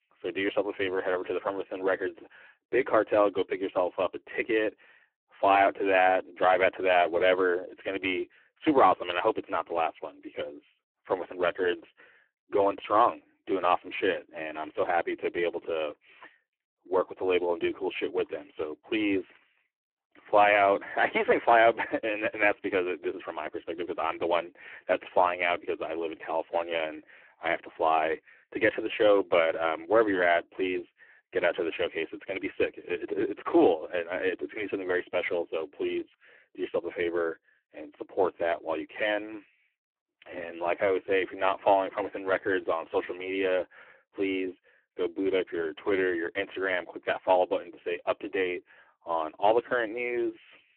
So, do yourself a favor—head over to the Front Within Records, Big Cartel. Go pick yourself up a ticket fly out to that, drive out to that, whatever. It's going to be super awesome and I hope it's not the last one because from within records going strong, doing awesome shit and I'm so happy to be able to work with the label and do cool shit with them. So please fly out. I keep saying fly out and and that's because this is from my perspective because I'm the one that's flying out because I live in California and I have to fly to get to the show, but um wherever you're at, please Get out to the showcase. It's going to be sick. It's, it's cool and it's, it's going to be something very special. So please do yourself a favor and support that while you can. And like I always say, if you're not following From Within Records on social media, please go boot up your Twitter, your Instagram, click that follow button to stay up to date on all the current news.